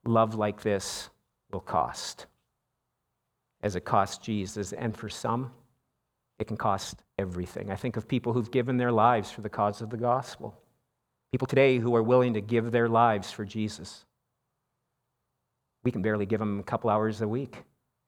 Love like this will cost, as it cost Jesus. And for some, it can cost everything. I think of people who've given their lives for the cause of the gospel, people today who are willing to give their lives for Jesus. We can barely give them a couple hours a week,